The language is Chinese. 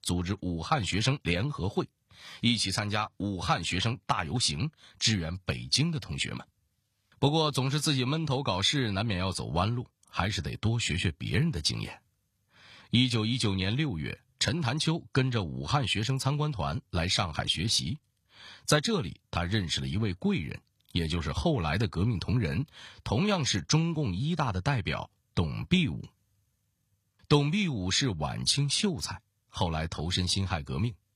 组织武汉学生联合会，一起参加武汉学生大游行，支援北京的同学们。不过，总是自己闷头搞事，难免要走弯路，还是得多学学别人的经验。一九一九年六月，陈潭秋跟着武汉学生参观团来上海学习，在这里，他认识了一位贵人，也就是后来的革命同仁，同样是中共一大的代表董必武。董必武是晚清秀才，后来投身辛亥革命